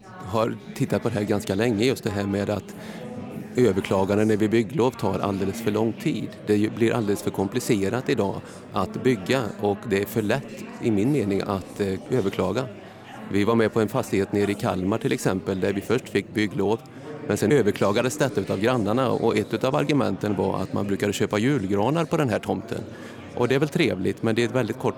har tittat på det här ganska länge. Just det här med att överklaganden vi bygglov tar alldeles för lång tid. Det blir alldeles för komplicerat idag att bygga och det är för lätt i min mening att överklaga. Vi var med på en fastighet nere i Kalmar till exempel där vi först fick bygglov. Men sen överklagades detta av grannarna. Och ett av argumenten var att man brukade köpa julgranar på den här tomten. Och Det är väl trevligt, men det är ett väldigt